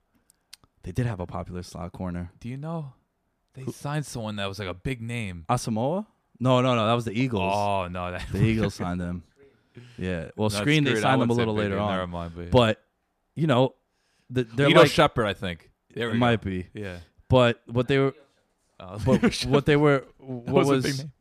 They did have a popular slot corner. Do you know? They Who? signed someone that was like a big name. Asamoah No, no, no. That was the Eagles. Oh, no. That- the Eagles signed them. Yeah. Well, no, Screen, they screared. signed I them a little later on. Mind, but, yeah. but, you know, the They're like, Shepherd, I think. it might go. be. Yeah. But what they were But what they were what was